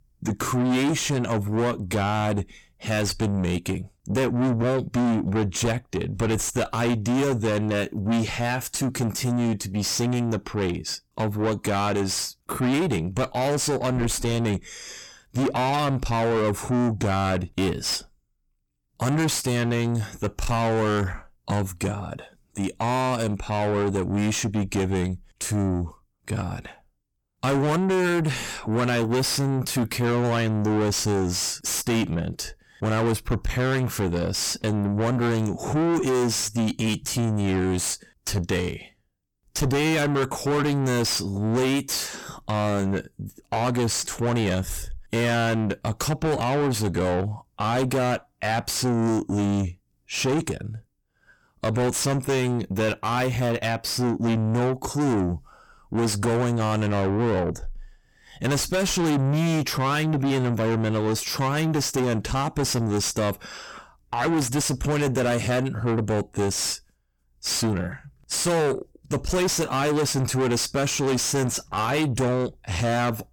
the creation of what God has been making. That we won't be rejected, but it's the idea then that we have to continue to be singing the praise of what God is creating, but also understanding the awe and power of who God is. Understanding the power of God. The awe and power that we should be giving to God. I wondered when I listened to Caroline Lewis's statement, when I was preparing for this and wondering who is the 18 years today? Today I'm recording this late on August 20th and a couple hours ago I got absolutely shaken about something that I had absolutely no clue was going on in our world. And especially me trying to be an environmentalist, trying to stay on top of some of this stuff. I was disappointed that I hadn't heard about this sooner. So the place that I listen to it, especially since I don't have